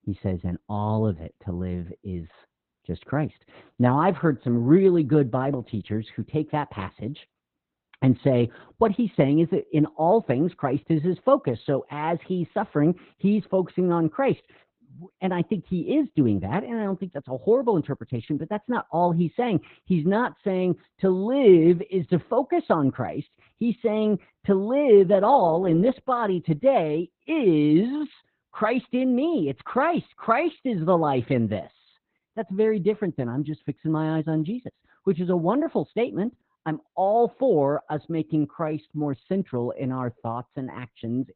He says, and all of it to live is just Christ. Now I've heard some really good Bible teachers who take that passage and say, what he's saying is that in all things Christ is his focus. So as he's suffering, he's focusing on Christ. And I think he is doing that. And I don't think that's a horrible interpretation, but that's not all he's saying. He's not saying to live is to focus on Christ. He's saying to live at all in this body today is Christ in me. It's Christ. Christ is the life in this. That's very different than I'm just fixing my eyes on Jesus, which is a wonderful statement. I'm all for us making Christ more central in our thoughts and actions